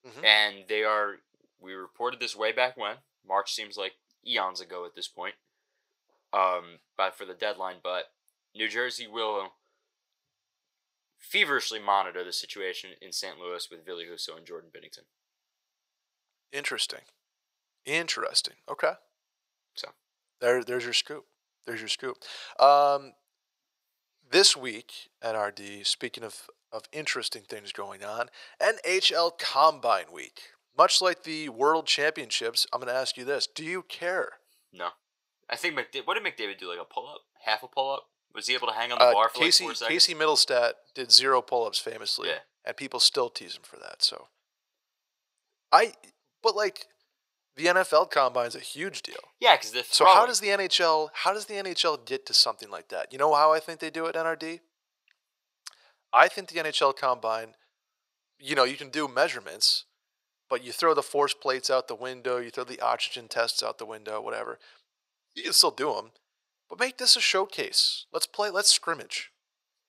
And they are. We reported this way back when March seems like eons ago at this point. Um. But for the deadline, but New Jersey will feverishly monitor the situation in st louis with villie huso and jordan bennington interesting interesting okay so there, there's your scoop there's your scoop um, this week nrd speaking of, of interesting things going on nhl combine week much like the world championships i'm going to ask you this do you care no i think McDavid, what did mcdavid do like a pull-up half a pull-up was he able to hang on the bar uh, for like casey, casey middlestat did zero pull-ups famously yeah. and people still tease him for that so i but like the nfl combine is a huge deal yeah because this so how does the nhl how does the nhl get to something like that you know how i think they do it at nrd i think the nhl combine you know you can do measurements but you throw the force plates out the window you throw the oxygen tests out the window whatever you can still do them make this a showcase. Let's play. Let's scrimmage.